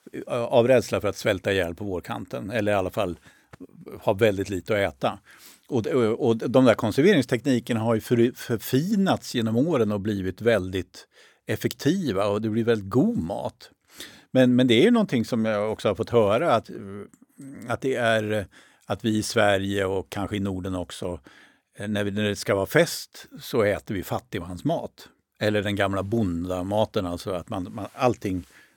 uh, av rädsla för att svälta ihjäl på vårkanten eller i alla fall uh, ha väldigt lite att äta. Och, uh, och De där konserveringsteknikerna har ju för, förfinats genom åren och blivit väldigt effektiva och det blir väldigt god mat. Men, men det är ju någonting som jag också har fått höra att, uh, att det är uh, att vi i Sverige och kanske i Norden också när, vi, när det ska vara fest så äter vi mat. Eller den gamla bondamaten, alltså, allting